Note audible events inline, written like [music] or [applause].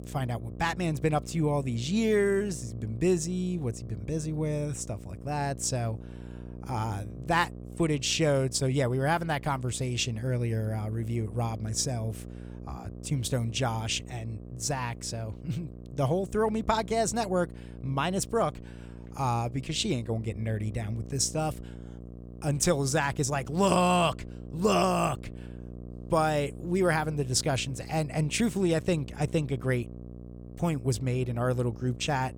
find out what Batman's been up to all these years. He's been busy. What's he been busy with? Stuff like that. So uh, that footage showed. So yeah, we were having that conversation earlier. Uh, review it, Rob, myself, uh, Tombstone, Josh, and Zach. So [laughs] the whole Thrill Me Podcast Network minus Brooke uh, because she ain't gonna get nerdy down with this stuff. Until Zach is like, look, look! But we were having the discussions, and and truthfully, I think I think a great point was made in our little group chat,